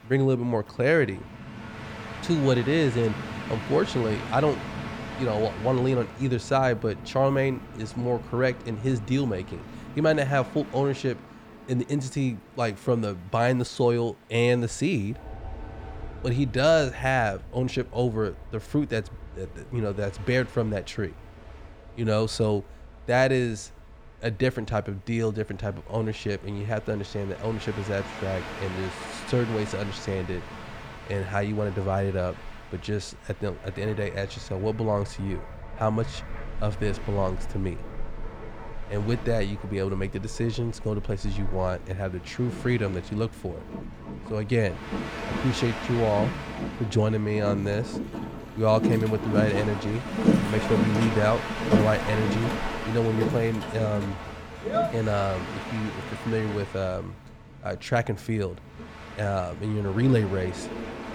bring a little bit more clarity to what it is and unfortunately i don't you know want to lean on either side but charlemagne is more correct in his deal making he might not have full ownership in the entity like from the buying the soil and the seed but he does have ownership over the fruit that's that you know that's bared from that tree you know so that is a different type of deal, different type of ownership. And you have to understand that ownership is abstract and there's certain ways to understand it and how you wanna divide it up. But just at the, at the end of the day, ask yourself, what belongs to you? How much of this belongs to me? And with that, you could be able to make the decisions, go to places you want, and have the true freedom that you look for. So again, I appreciate you all for joining me on this. We all came in with the right energy. I'll make sure that we leave out on the right energy. You know, when you're playing, um, and um, if, you, if you're familiar with um, uh, track and field um, and you're in a relay race,